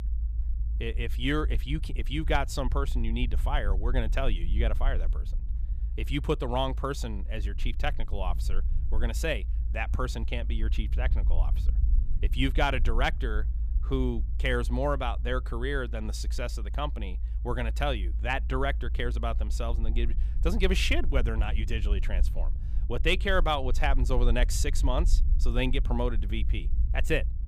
If, you're, if, you, if you've got some person you need to fire, we're going to tell you you got to fire that person. If you put the wrong person as your chief technical officer, we're going to say that person can't be your chief technical officer. If you've got a director who cares more about their career than the success of the company, we're going to tell you that director cares about themselves and they give, doesn't give a shit whether or not you digitally transform. What they care about what happens over the next six months so they can get promoted to VP. That's it.